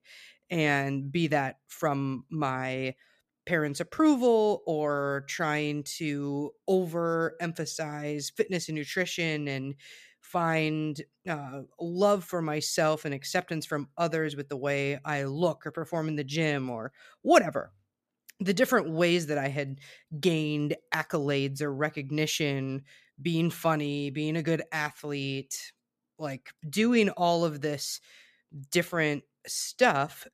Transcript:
and be that from my parents approval or trying to overemphasize fitness and nutrition and Find uh, love for myself and acceptance from others with the way I look or perform in the gym or whatever. The different ways that I had gained accolades or recognition, being funny, being a good athlete, like doing all of this different stuff.